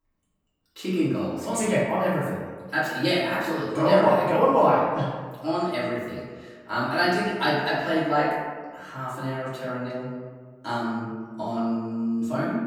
kicking goals once yeah. again on everything absolutely yeah absolutely go, on and buy, go and buy it on everything um and i did i, I played like half an hour of terranil um on phone